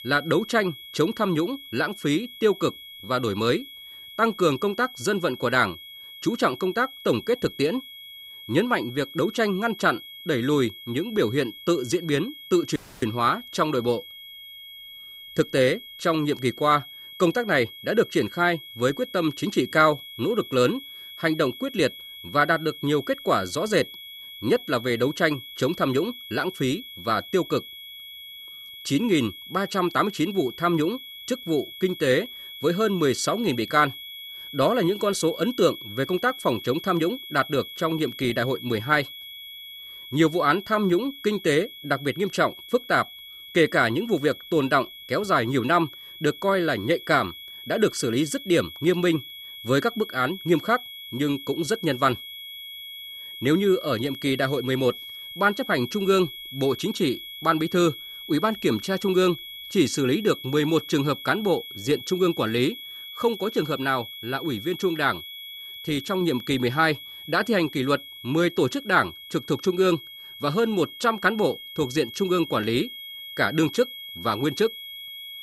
là đấu tranh chống tham nhũng, lãng phí, tiêu cực và đổi mới tăng cường công tác dân vận của Đảng, chú trọng công tác tổng kết thực tiễn, nhấn mạnh việc đấu tranh ngăn chặn, đẩy lùi những biểu hiện tự diễn biến, tự chuyển hóa trong nội bộ. Thực tế, trong nhiệm kỳ qua, công tác này đã được triển khai với quyết tâm chính trị cao, nỗ lực lớn, hành động quyết liệt và đạt được nhiều kết quả rõ rệt, nhất là về đấu tranh chống tham nhũng, lãng phí và tiêu cực. 9.389 vụ tham nhũng, chức vụ, kinh tế với hơn 16.000 bị can, đó là những con số ấn tượng về công tác phòng chống tham nhũng đạt được trong nhiệm kỳ đại hội 12. Nhiều vụ án tham nhũng kinh tế đặc biệt nghiêm trọng, phức tạp, kể cả những vụ việc tồn đọng kéo dài nhiều năm được coi là nhạy cảm đã được xử lý dứt điểm nghiêm minh với các bức án nghiêm khắc nhưng cũng rất nhân văn. Nếu như ở nhiệm kỳ đại hội 11, Ban chấp hành Trung ương, Bộ Chính trị, Ban Bí thư, Ủy ban Kiểm tra Trung ương chỉ xử lý được 11 trường hợp cán bộ diện Trung ương quản lý không có trường hợp nào là ủy viên trung đảng thì trong nhiệm kỳ 12 đã thi hành kỷ luật 10 tổ chức đảng trực thuộc trung ương và hơn 100 cán bộ thuộc diện trung ương quản lý cả đương chức và nguyên chức.